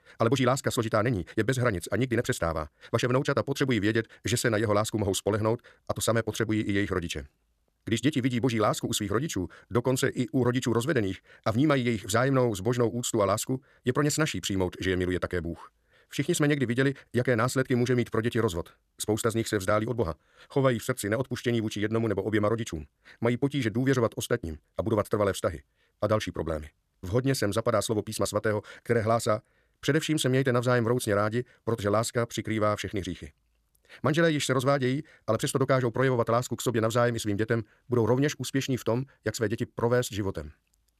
ale boží láska složitá není, je bez hranic a nikdy nepřestává. Vaše vnoučata potřebují vědět, že se na jeho lásku mohou spolehnout a to samé potřebují i jejich rodiče. Když děti vidí boží lásku u svých rodičů, dokonce i u rodičů rozvedených, a vnímají jejich vzájemnou zbožnou úctu a lásku, je pro ně snažší přijmout, že je miluje také Bůh. Všichni jsme někdy viděli, jaké následky může mít pro děti rozvod. Spousta z nich se vzdálí od Boha, chovají v srdci neodpuštění vůči jednomu nebo oběma rodičům, mají potíže důvěřovat ostatním a budovat trvalé vztahy a další problémy. Vhodně sem zapadá slovo Písma svatého, které hlásá: Především se mějte navzájem vroucně rádi, protože láska přikrývá všechny hříchy. Manželé již se rozvádějí, ale přesto dokážou projevovat lásku k sobě navzájem i svým dětem, budou rovněž úspěšní v tom, jak své děti provést životem.